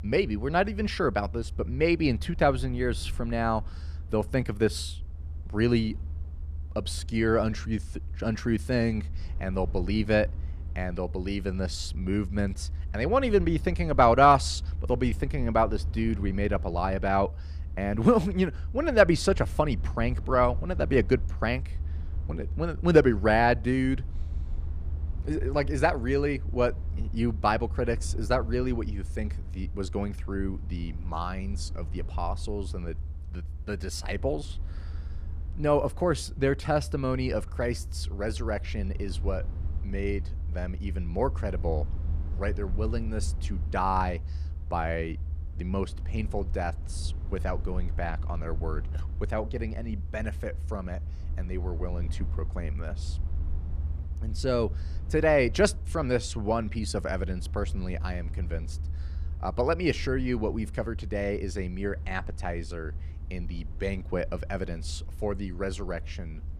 maybe we're not even sure about this, but maybe in two thousand years from now, they'll think of this really obscure, untrue, th- untrue thing, and they'll believe it, and they'll believe in this movement, and they won't even be thinking about us, but they'll be thinking about this dude we made up a lie about. And well, you know, wouldn't that be such a funny prank, bro? Wouldn't that be a good prank? Wouldn't would that be rad, dude? Is, like, is that really what you, Bible critics? Is that really what you think the, was going through the minds of the apostles and the, the the disciples? No, of course, their testimony of Christ's resurrection is what made them even more credible, right? Their willingness to die by the most painful deaths without going back on their word without getting any benefit from it and they were willing to proclaim this and so today just from this one piece of evidence personally i am convinced uh, but let me assure you what we've covered today is a mere appetizer in the banquet of evidence for the resurrection